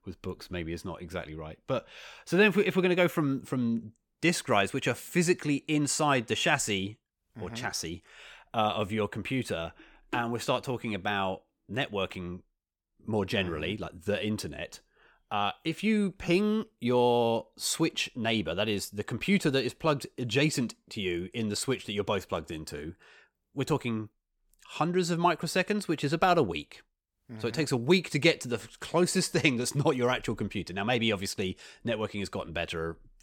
with books maybe is not exactly right. But so then, if, we, if we're going to go from, from disk drives, which are physically inside the chassis or mm-hmm. chassis uh, of your computer, and we start talking about networking more generally, like the internet. Uh, if you ping your switch neighbor, that is the computer that is plugged adjacent to you in the switch that you're both plugged into, we're talking hundreds of microseconds, which is about a week. Mm-hmm. So it takes a week to get to the closest thing that's not your actual computer. Now, maybe obviously networking has gotten better